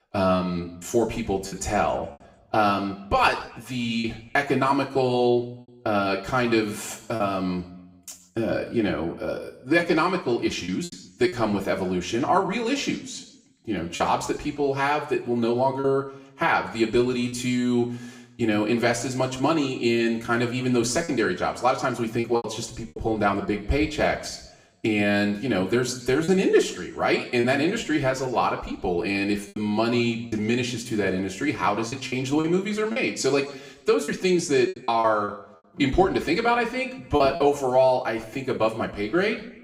um, for people to tell um, but the economical uh, kind of, um, uh, you know, uh, the economical issues that come with evolution are real issues. You know, jobs that people have that will no longer have the ability to,, you know, invest as much money in kind of even those secondary jobs. A lot of times we think, well, it's just the people pulling down the big paychecks and you know there's there's an industry right and that industry has a lot of people and if the money diminishes to that industry how does it change the way movies are made so like those are things that are important to think about i think but overall i think above my pay grade